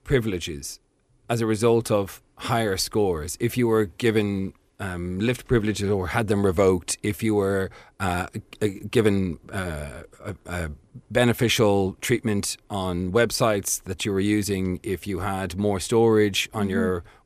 privileges as a result of higher scores, if you were given. Um, lift privileges or had them revoked, if you were uh, a, a given uh, a, a beneficial treatment on websites that you were using, if you had more storage on mm-hmm. your